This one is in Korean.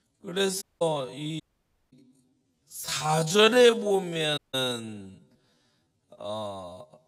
그래서 이 4절에 보면은, 어,